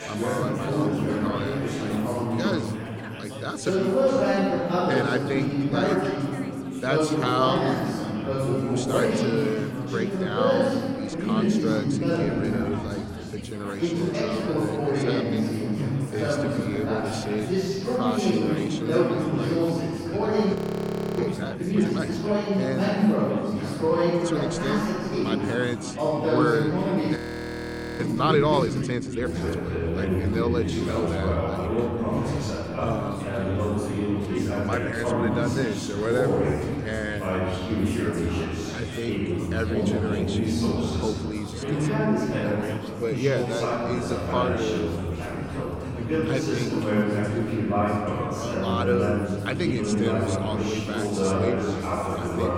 my mom and my uncle and all that, like, you guys, like that's abuse. And I think like that's how you start to break down these constructs and get rid of like the generational trauma that has happened mm-hmm. is to be able to sit cross generation and like be like, hey, that wasn't right. And to an extent, my parents were as not at all as intense as their parents were like and they'll let you know that like mm-hmm. um you know my parents would have done this or whatever and i think every generation hopefully just gets a little bit better but mm-hmm. yeah that is a part of i think a lot of i think it stems all the way back to slavery i think